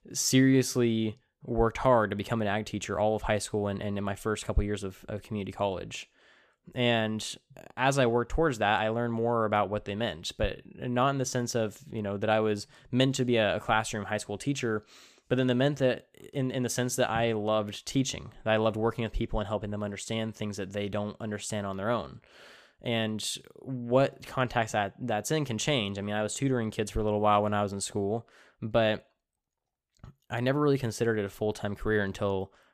seriously worked hard to become an ag teacher all of high school and, and in my first couple years of, of community college. And as I worked towards that, I learned more about what they meant, but not in the sense of, you know, that I was meant to be a classroom high school teacher, but then the meant that in, in the sense that I loved teaching, that I loved working with people and helping them understand things that they don't understand on their own. And what context that, that's in can change. I mean, I was tutoring kids for a little while when I was in school, but I never really considered it a full time career until